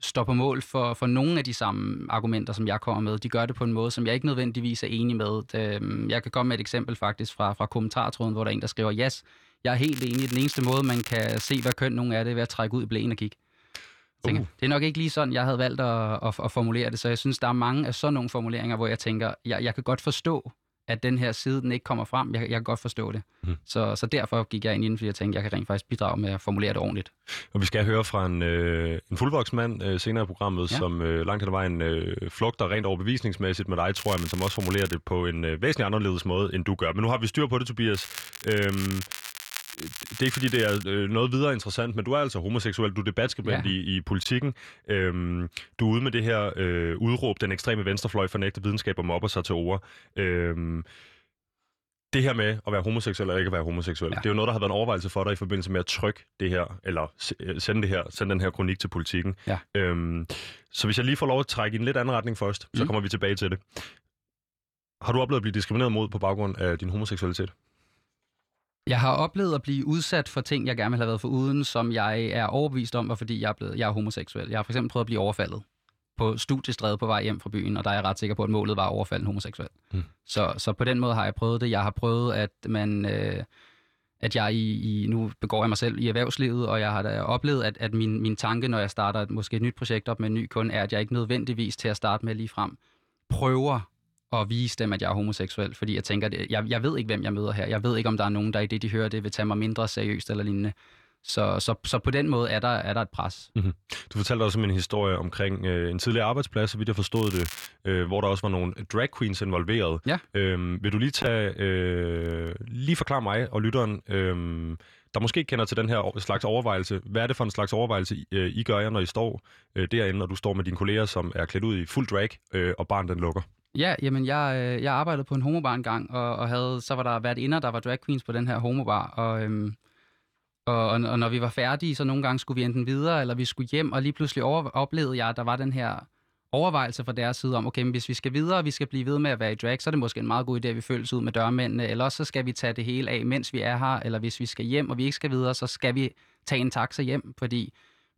står på mål for, for nogle af de samme argumenter, som jeg kommer med, de gør det på en måde, som jeg ikke nødvendigvis er enig med. Øhm, jeg kan komme med et eksempel faktisk fra, fra kommentartråden, hvor der er en, der skriver, at yes, jeg er helt enig i den eneste måde, man kan se, hvad køn nogen er, det er ved at trække ud i blæen og kigge. Uh. Tænker, det er nok ikke lige sådan, jeg havde valgt at, at formulere det, så jeg synes, der er mange af sådan nogle formuleringer, hvor jeg tænker, jeg, jeg kan godt forstå, at den her side, den ikke kommer frem, jeg, jeg kan godt forstå det. Mm. Så, så derfor gik jeg ind, fordi jeg tænkte, jeg kan rent faktisk bidrage med at formulere det ordentligt. Og vi skal høre fra en, øh, en fuldvogtsmand øh, senere i programmet, ja. som øh, langt hen ad vejen øh, flugter rent overbevisningsmæssigt med dig, tror jeg, men som også formulerer det på en øh, væsentlig anderledes måde, end du gør. Men nu har vi styr på det, Tobias. Øhm det er ikke fordi, det er noget videre interessant, men du er altså homoseksuel. Du er debatskabrændt ja. i, i politikken. Øhm, du er ude med det her øh, udråb, den ekstreme venstrefløj fornægte videnskaber mobber sig til ord. Øhm, det her med at være homoseksuel eller ikke at være homoseksuel, ja. det er jo noget, der har været en overvejelse for dig i forbindelse med at trykke det her, eller s- sende det her sende den her kronik til politikken. Ja. Øhm, så hvis jeg lige får lov at trække i en lidt anden retning først, mm. så kommer vi tilbage til det. Har du oplevet at blive diskrimineret mod på baggrund af din homoseksualitet? Jeg har oplevet at blive udsat for ting, jeg gerne ville have været for uden, som jeg er overbevist om, og fordi jeg er, blevet, jeg er homoseksuel. Jeg har for eksempel prøvet at blive overfaldet på studiestræde på vej hjem fra byen, og der er jeg ret sikker på, at målet var overfaldet homoseksuel. Mm. Så, så, på den måde har jeg prøvet det. Jeg har prøvet, at man... Øh, at jeg i, i, nu begår jeg mig selv i erhvervslivet, og jeg har da oplevet, at, at min, min, tanke, når jeg starter et, måske et nyt projekt op med en ny kunde, er, at jeg ikke nødvendigvis til at starte med lige frem prøver og vise dem, at jeg er homoseksuel, fordi jeg tænker, at jeg, jeg ved ikke, hvem jeg møder her. Jeg ved ikke, om der er nogen, der i det, de hører, det, vil tage mig mindre seriøst eller lignende. Så, så, så på den måde er der er der et pres. Mm-hmm. Du fortalte også en historie omkring øh, en tidlig arbejdsplads, så vidt jeg forstod det, øh, hvor der også var nogle drag queens involveret. Ja. Øhm, vil du lige tage, øh, lige forklare mig og lytteren, øh, der måske ikke kender til den her slags overvejelse, hvad er det for en slags overvejelse, øh, I gør, når I står øh, derinde, når du står med dine kolleger, som er klædt ud i fuld drag, øh, og barnet den lukker? Ja, jamen jeg, jeg arbejdede på en homobar en gang, og, og havde, så var der været inder, der var drag queens på den her homobar, og, øhm, og, og når vi var færdige, så nogle gange skulle vi enten videre, eller vi skulle hjem, og lige pludselig oplevede jeg, at der var den her overvejelse fra deres side om, okay, men hvis vi skal videre, og vi skal blive ved med at være i drag, så er det måske en meget god idé, at vi føles ud med dørmændene, eller også så skal vi tage det hele af, mens vi er her, eller hvis vi skal hjem, og vi ikke skal videre, så skal vi tage en taxa hjem, fordi...